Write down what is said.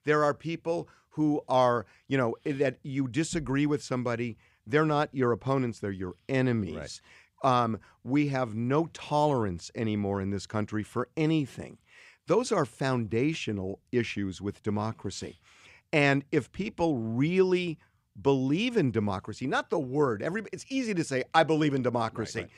There are people who are, you know, that you disagree with somebody, they're not your opponents, they're your enemies. Right. Um, we have no tolerance anymore in this country for anything. Those are foundational issues with democracy. And if people really Believe in democracy, not the word. Everybody, it's easy to say I believe in democracy. Right,